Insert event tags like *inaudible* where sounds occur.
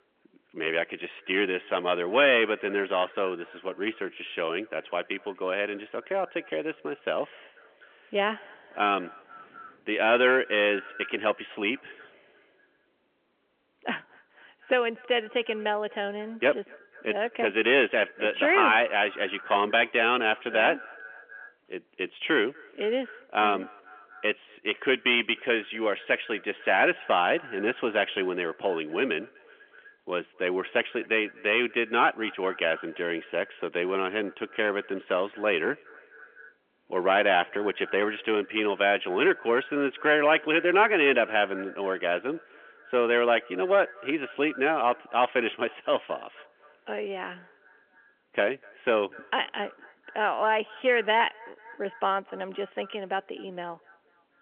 Maybe I could just steer this some other way, but then there's also this is what research is showing. that's why people go ahead and just, okay, I'll take care of this myself. Yeah, um, The other is it can help you sleep. *laughs* so instead of taking melatonin, because yep. okay. it is it's the, the high as, as you calm back down after yeah. that, it it's true. it is um, mm. it's it could be because you are sexually dissatisfied, and this was actually when they were polling women was they were sexually they, they did not reach orgasm during sex so they went ahead and took care of it themselves later or right after which if they were just doing penile-vaginal intercourse then it's greater likelihood they're not going to end up having an orgasm so they were like you know what he's asleep now i'll i'll finish myself off oh yeah okay so i i oh i hear that response and i'm just thinking about the email